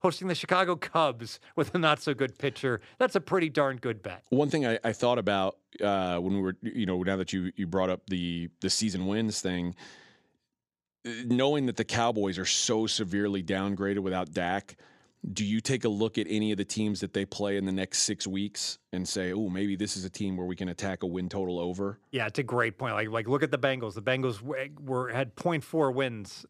hosting the Chicago Cubs with a not so good pitcher. That's a pretty darn good bet. One thing I, I thought about uh, when we were, you know, now that you, you brought up the, the season wins thing, knowing that the Cowboys are so severely downgraded without Dak. Do you take a look at any of the teams that they play in the next six weeks and say, "Oh, maybe this is a team where we can attack a win total over"? Yeah, it's a great point. Like, like look at the Bengals. The Bengals were had .4 wins.